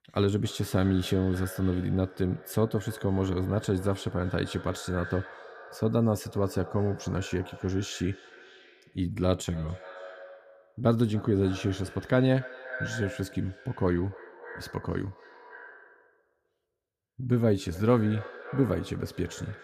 Ale żebyście sami się zastanowili nad tym, co to wszystko może oznaczać, zawsze pamiętajcie, patrzcie na to, co dana sytuacja komu przynosi, jakie korzyści. I dlaczego? Bardzo dziękuję za dzisiejsze spotkanie. Życzę wszystkim pokoju i spokoju. Bywajcie zdrowi, bywajcie bezpieczni.